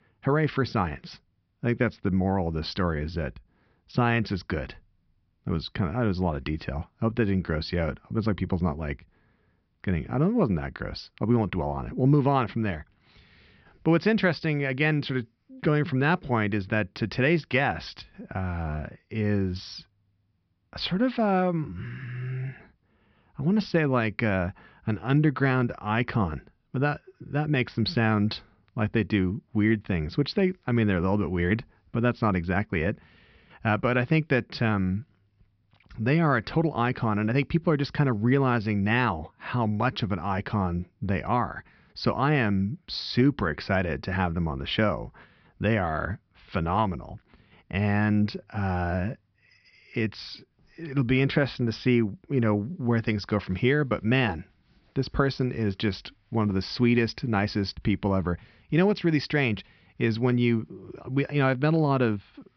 hooray for science. I think that's the moral of this story is that science is good. That was kind of that was a lot of detail. I hope that didn't gross you out. I hope it's like people's not like getting I don't know it wasn't that gross. But we won't dwell on it. We'll move on from there. But what's interesting again sort of Going from that point is that to today's guest uh, is sort of um, I want to say like uh, an underground icon, but that that makes them sound like they do weird things, which they I mean they're a little bit weird, but that's not exactly it. Uh, but I think that um, they are a total icon, and I think people are just kind of realizing now how much of an icon they are. So I am super excited to have them on the show. They are phenomenal, and uh, it's it'll be interesting to see you know where things go from here. But man, this person is just one of the sweetest, nicest people ever. You know what's really strange is when you we, you know I've met a lot of